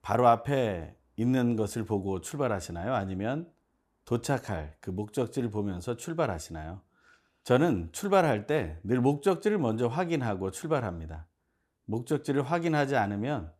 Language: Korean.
바로 앞에 있는 것을 보고 출발하시나요? 아니면 도착할 그 목적지를 보면서 출발하시나요? 저는 출발할 때늘 목적지를 먼저 확인하고 출발합니다. 목적지를 확인하지 않으면